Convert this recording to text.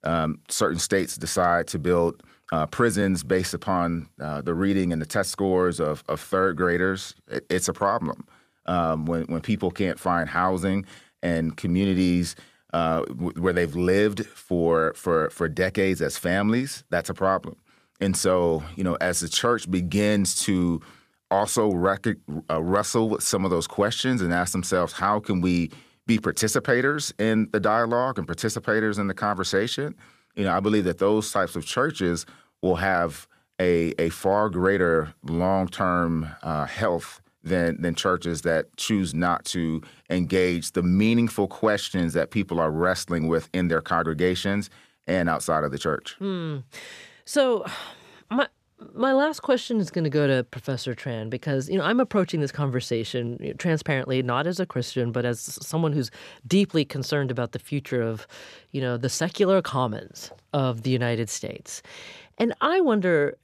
um, certain states decide to build uh, prisons based upon uh, the reading and the test scores of, of third graders—it's a problem. Um, when when people can't find housing and communities uh, w- where they've lived for for for decades as families—that's a problem. And so, you know, as the church begins to also rec- uh, wrestle with some of those questions and ask themselves, how can we be participators in the dialogue and participators in the conversation? You know, I believe that those types of churches will have a a far greater long term uh, health than than churches that choose not to engage the meaningful questions that people are wrestling with in their congregations and outside of the church. Mm. So. My last question is going to go to Professor Tran because you know I'm approaching this conversation transparently, not as a Christian, but as someone who's deeply concerned about the future of, you know, the secular commons of the United States, and I wonder